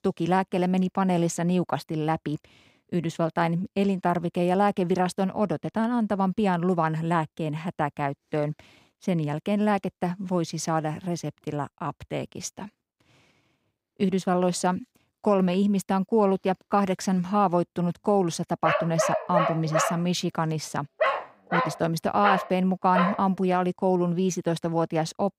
Tuki lääkkeelle meni paneelissa niukasti läpi. Yhdysvaltain elintarvike- ja lääkeviraston odotetaan antavan pian luvan lääkkeen hätäkäyttöön. Sen jälkeen lääkettä voisi saada reseptillä apteekista. Yhdysvalloissa kolme ihmistä on kuollut ja kahdeksan haavoittunut koulussa tapahtuneessa ampumisessa Michiganissa. Uutistoimisto AFPn mukaan ampuja oli koulun 15-vuotias